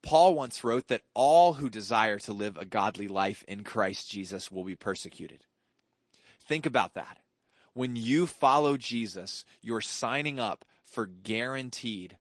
Paul once wrote that all who desire to live a godly life in Christ Jesus will be persecuted. Think about that. When you follow Jesus, you're signing up for guaranteed